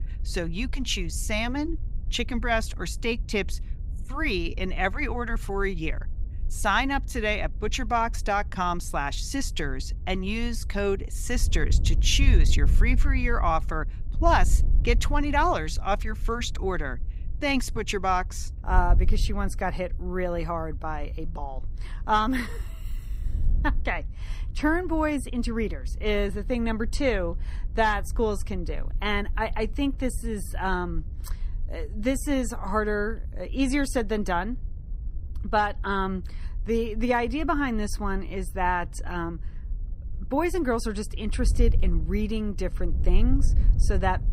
So you can choose salmon, chicken breast, or steak tips. Free in every order for a year. Sign up today at butcherbox.com slash sisters and use code SISTERS to choose your free for a year offer, plus get twenty dollars off your first order. Thanks, ButcherBox. Uh, because she once got hit really hard by a ball. Um, okay. Turn boys into readers is the thing number two that schools can do. And I, I think this is um this is harder, easier said than done but um the the idea behind this one is that um, boys and girls are just interested in reading different things so that